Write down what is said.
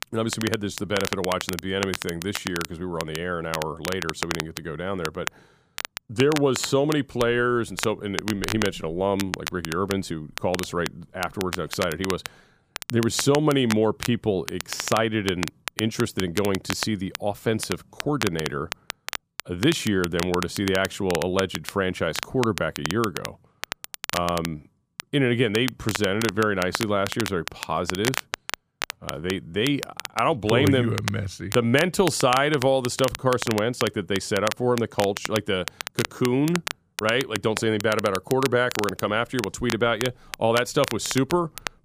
and obviously we had this, the benefit of watching the B enemy thing this year because we were on the air an hour later, so we didn't get to go down there. But there was so many players and so and we, he mentioned alum like Ricky Urbans who called us right afterwards and how excited he was there was so many more people excited and interested in going to see the offensive coordinator this year than were to see the actual alleged franchise quarterback a year ago. Um, and, and again they presented it very nicely last year. It was very positive. Uh, they they I don't blame Pulling them. Messy. The mental side of all the stuff Carson Wentz, like that they set up for him the culture, like the cocoon, right? Like don't say anything bad about our quarterback. We're gonna come after you. We'll tweet about you. All that stuff was super.